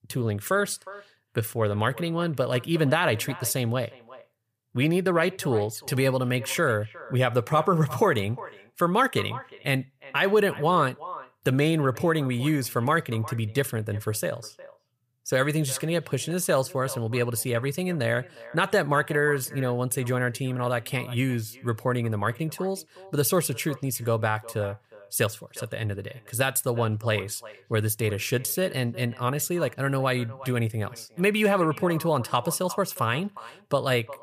tooling first before the marketing one. But like even that, I treat the same way. We need the right tools to be able to make sure we have the proper reporting for marketing. And I wouldn't want the main reporting we use for marketing to be different than for sales. So everything's just going to get pushed into Salesforce and we'll be able to see everything in there. Not that marketers, you know, once they join our team and all that can't use reporting in the marketing tools, but the source of truth needs to go back to Salesforce at the end of the day cuz that's the one place where this data should sit and and honestly, like I don't know why you'd do anything else. Maybe you have a reporting tool on top of Salesforce, fine, but like